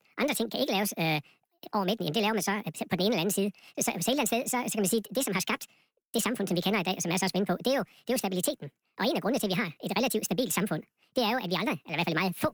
Andre ting kan ikke laves øh, over midten. Jamen, det laver man så på den ene eller anden side. Så et eller sted, så, så kan man sige, at det, som har skabt det samfund, som vi kender i dag, og som jeg så også inde på, det er, jo, det er jo stabiliteten. Og en af grundene til, at vi har et relativt stabilt samfund, det er jo, at vi aldrig, eller i hvert fald i meget få